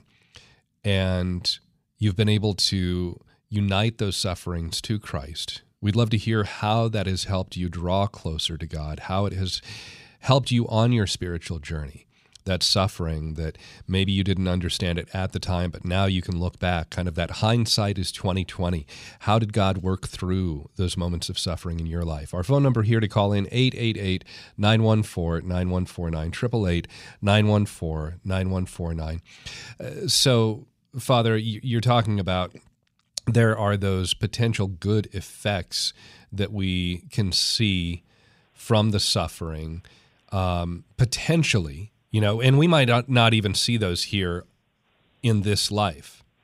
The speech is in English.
and you've been able to unite those sufferings to Christ. We'd love to hear how that has helped you draw closer to God, how it has helped you on your spiritual journey that suffering that maybe you didn't understand it at the time but now you can look back kind of that hindsight is 2020 how did god work through those moments of suffering in your life our phone number here to call in 888-914-9149 so father you're talking about there are those potential good effects that we can see from the suffering um, potentially you know, and we might not even see those here in this life.